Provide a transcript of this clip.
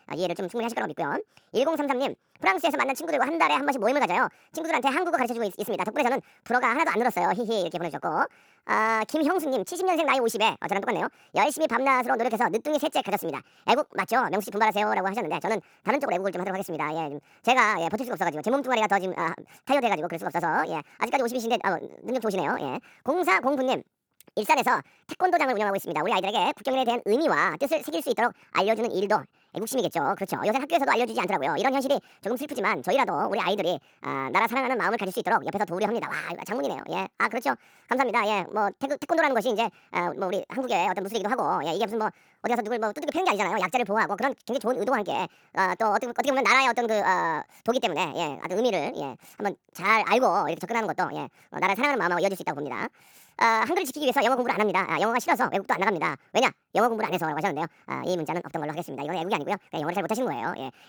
아, 이해를 좀 충분히 하실 거라고 믿고요. 1033님. 프랑스에서 만난 친구들과 한 달에 한 번씩 모임을 가져요. 친구들한테 한국어 가르쳐 주고 있습니다. 덕분에 저는 불어가 하나도 안 늘었어요. 히히, 이렇게 보내주셨고. 아, 어, 김형수님, 70년생 나이 50에, 어, 저랑 똑같네요. 열심히 밤낮으로 노력해서 늦둥이 셋째 가졌습니다. 애국 맞죠? 명수 씨 분발하세요. 라고 하셨는데, 저는 다른 쪽으로 애국을 좀 하도록 하겠습니다. 예. 좀. 제가 예, 버틸 수가 없어가지고 제 몸뚱아리가 더 지금 아, 타이어돼가지고 그럴 수가 없어서 예, 아직까지 5 0이신데아 능력 좋으시네요. 예. 0409님 일산에서 태권도장을 운영하고 있습니다. 우리 아이들에게 국경일에 대한 의미와 뜻을 새길 수 있도록 알려주는 일도 애국심이겠죠. 그렇죠. 요새는 학교에서도 알려주지 않더라고요. 이런 현실이 조금 슬프지만 저희라도 우리 아이들이. 아~ 나라 사랑하는 마음을 가질 수 있도록 옆에서 도우려 합니다 와 장문이네요 예아 그렇죠 감사합니다 예뭐 태극 태권도라는 것이 이제뭐 아, 우리 한국의 어떤 무술이기도 하고 예 이게 무슨 뭐 어디 가서 누굴 뭐 뚜뚜기 패는 게 아니잖아요 약자를 보호하고 그런 굉장히 좋은 의도와 함께 어~ 또 어떻게, 어떻게 보면 나라의 어떤 그~ 어~ 도기 때문에 예 어떤 의미를 예 한번 잘 알고 이렇게 접근하는 것도 예 어, 나라를 사랑하는 마음하고 이어질 수 있다고 봅니다. 아, 한글을 지키기 위해서 영어 공부를 안 합니다. 아, 영어가 싫어서 외국도 안 나갑니다. 왜냐, 영어 공부를 안 해서라고 하셨는데요. 아, 이 문자는 없던 걸로 하겠습니다. 이거는 애국이 아니고요. 그냥 영어를 잘 못하시는 거예요. 예.